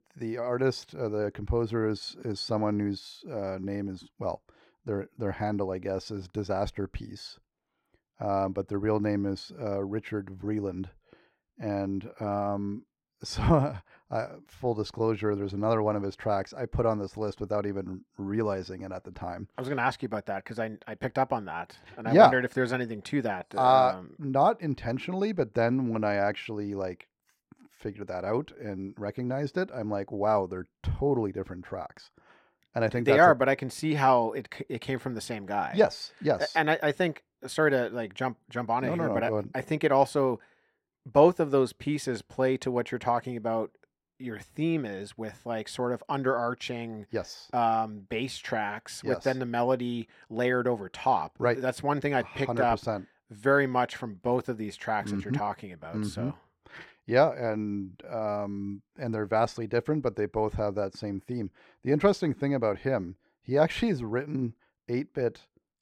the artist uh, the composer is, is someone whose uh, name is well their, their handle, I guess, is Disaster Piece, uh, but the real name is uh, Richard Vreeland. And um, so, uh, full disclosure: there's another one of his tracks I put on this list without even realizing it at the time. I was going to ask you about that because I, I picked up on that and I yeah. wondered if there's anything to that. Uh, uh, not intentionally, but then when I actually like figured that out and recognized it, I'm like, wow, they're totally different tracks. And I think they are, a, but I can see how it it came from the same guy. yes, yes. and I, I think sorry to like jump jump on no, it no, here, no, but no, I, I think it also both of those pieces play to what you're talking about your theme is with like sort of underarching yes, um bass tracks yes. with yes. then the melody layered over top, right? That's one thing I picked 100%. up very much from both of these tracks mm-hmm. that you're talking about. Mm-hmm. so. Yeah, and, um, and they're vastly different, but they both have that same theme. The interesting thing about him, he actually has written 8 bit